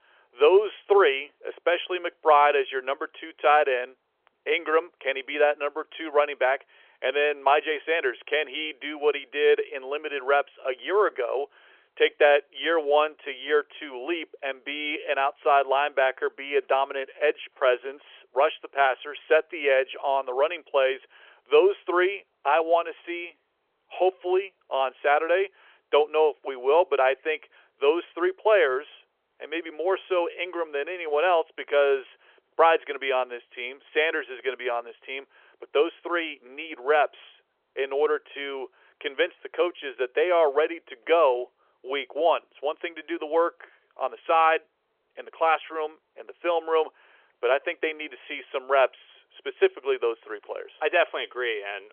those 3 especially mcbride as your number 2 tight end ingram can he be that number 2 running back and then myj sanders can he do what he did in limited reps a year ago take that year 1 to year 2 leap and be an outside linebacker be a dominant edge presence rush the passer set the edge on the running plays those 3 i want to see hopefully on saturday don't know if we will but i think those 3 players and maybe more so Ingram than anyone else, because Bride's gonna be on this team. Sanders is gonna be on this team, but those three need reps in order to convince the coaches that they are ready to go week one. It's one thing to do the work on the side, in the classroom, in the film room, but I think they need to see some reps, specifically those three players. I definitely agree. And